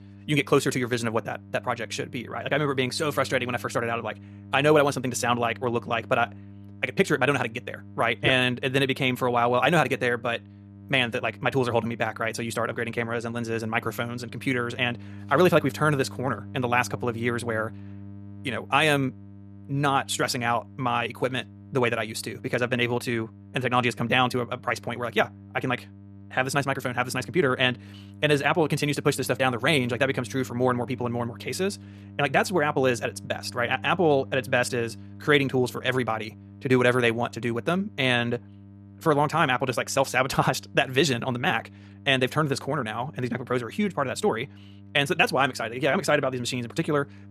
you can get closer to your vision of what that. That project should be right. Like I remember it being so frustrating when I first started out of like, I know what I want something to sound like or look like, but I, I could picture it, but I don't know how to get there, right? Yeah. And, and then it became for a while, well, I know how to get there, but man, that like my tools are holding me back, right? So you start upgrading cameras and lenses and microphones and computers, and I really feel like we've turned this corner in the last couple of years where, you know, I am not stressing out my equipment the way that i used to because i've been able to and the technology has come down to a, a price point where like yeah i can like have this nice microphone have this nice computer and and as apple continues to push this stuff down the range like that becomes true for more and more people in more and more cases and like that's where apple is at its best right a- apple at its best is creating tools for everybody to do whatever they want to do with them. And for a long time Apple just like self-sabotaged that vision on the Mac and they've turned this corner now and these MacBook Pros are a huge part of that story. And so that's why I'm excited. Yeah, I'm excited about these machines in particular,